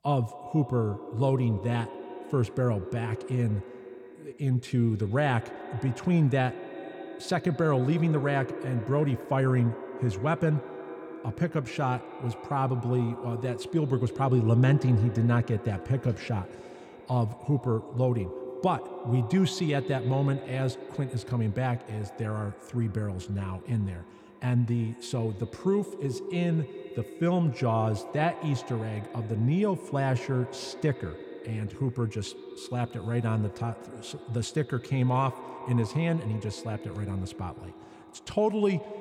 of hooper loading that first barrel back in into the rack between that second barrel leaving the rack and brody firing his weapon a pickup shot was probably uh, that Spielberg was probably lamenting he did not get that pickup shot of Hooper loading. But we do see at that moment as Quint is coming back, is there are three barrels now in there, and the so the proof is in the film Jaws that Easter egg of the Neo Flasher sticker, and Hooper just slapped it right on the top. The sticker came off in his hand, and he just slapped it right on the spotlight. It's totally